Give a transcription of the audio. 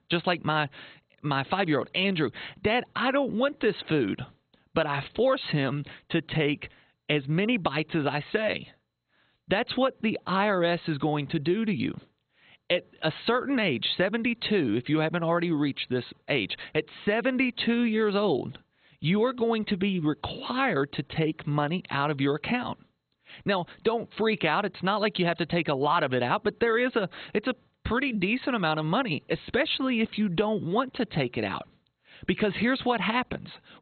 just like my my 5-year-old Andrew Dad I don't want this food but I force him to take as many bites as I say That's what the IRS is going to do to you At a certain age 72 if you haven't already reached this age at 72 years old you are going to be required to take money out of your account now, don't freak out. It's not like you have to take a lot of it out, but there is a it's a pretty decent amount of money, especially if you don't want to take it out. Because here's what happens.